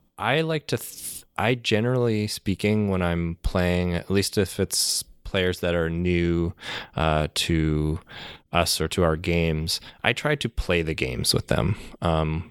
I like to, th- I generally speaking, when I'm playing, at least if it's players that are new uh, to us or to our games, I try to play the games with them, um,